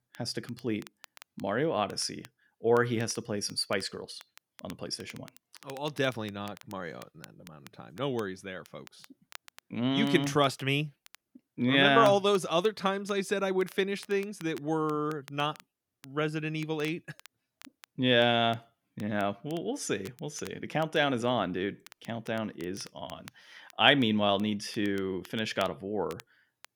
has to complete Mario Odyssey or he has to play some Spice Girls on the PlayStation 1. Oh, I'll definitely knock Mario out in that amount of time. No worries there, folks. Mm. You can trust me. Yeah. Remember all those other times I said I would finish things that were not Resident Evil 8? Yeah. Yeah. We'll we'll see. We'll see. The countdown is on, dude. Countdown is on. I meanwhile need to finish God of War.